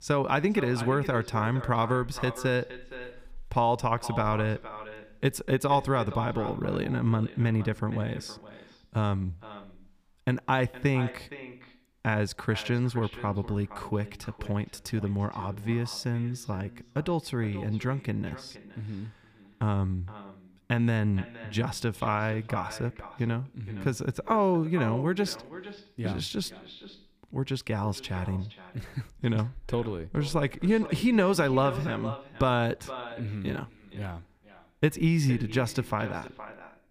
So I think it is worth our time. Proverbs hits it. Paul talks about it. It's it's all throughout the Bible, really, in a mon- many different ways. Um, and I think as Christians, we're probably quick to point to the more obvious sins like adultery and drunkenness. Mm-hmm. Um, and then justify gossip, you know, because mm-hmm. it's oh, you know, we're just, yeah, it's just, just we're just gals chatting, you know. Totally, we're just like you. Know, he knows I love him, but mm-hmm. you know, yeah, it's easy to justify that.